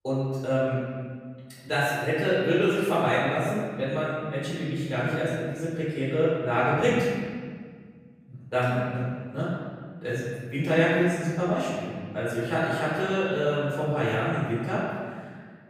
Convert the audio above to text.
Und ähm, das hätte, würde sich vermeiden lassen, wenn man Menschen wie mich gar nicht erst in diese prekäre Lage bringt. Dann, ja. äh, ne, also Winterjacke ist ein super Beispiel. Also ich, ich hatte äh, vor ein paar Jahren einen Winter,